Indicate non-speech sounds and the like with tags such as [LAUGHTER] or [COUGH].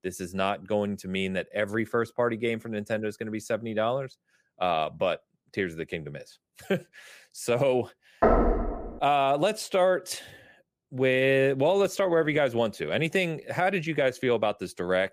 this is not going to mean that every first party game from nintendo is going to be $70 uh, but tears of the kingdom is [LAUGHS] so uh, let's start with well let's start wherever you guys want to anything how did you guys feel about this